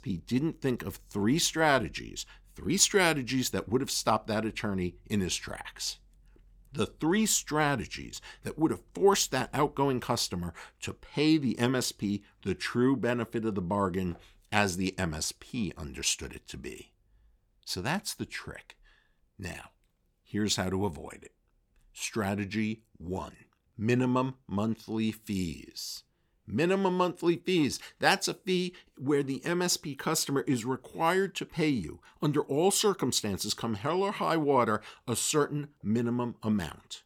didn't think of three strategies, three strategies that would have stopped that attorney in his tracks. The three strategies that would have forced that outgoing customer to pay the MSP the true benefit of the bargain as the MSP understood it to be. So that's the trick. Now, here's how to avoid it. Strategy one minimum monthly fees. Minimum monthly fees. That's a fee where the MSP customer is required to pay you, under all circumstances, come hell or high water, a certain minimum amount.